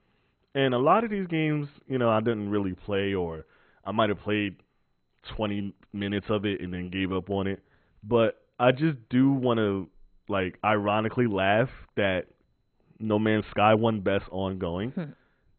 and a lot of these games, you know, I didn't really play, or I might have played twenty minutes of it and then gave up on it. But I just do want to like ironically laugh that No Man's Sky won best ongoing,